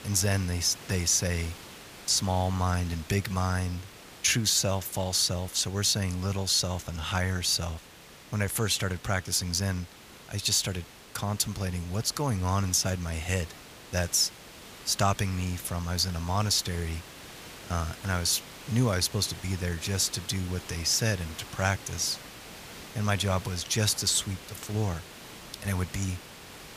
and then they say Small mind and big mind, true self, false self. So we're saying little self and higher self. When I first started practicing Zen, I just started contemplating what's going on inside my head that's stopping me from. I was in a monastery uh, and I was, knew I was supposed to be there just to do what they said and to practice. And my job was just to sweep the floor. And I would be